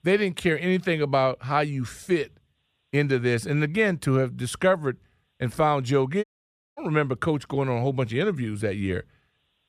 they didn't care anything about how you fit into this and again to have discovered and found joe gibbs don't remember coach going on a whole bunch of interviews that year